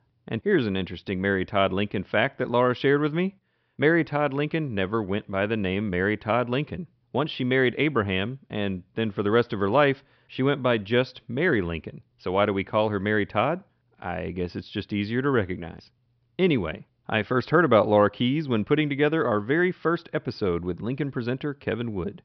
and here's an interesting mary todd lincoln fact that laura shared with me mary todd lincoln never went by the name mary todd lincoln. Once she married Abraham, and then for the rest of her life, she went by just Mary Lincoln. So why do we call her Mary Todd? I guess it's just easier to recognize. Anyway, I first heard about Laura Keyes when putting together our very first episode with Lincoln presenter Kevin Wood.